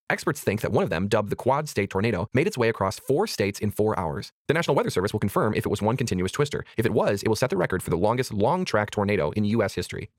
Experts think that one of them, dubbed the Quad State Tornado, made its way across four states in four hours. The National Weather Service will confirm if it was one continuous twister. If it was, it will set the record for the longest long track tornado in U.S. history.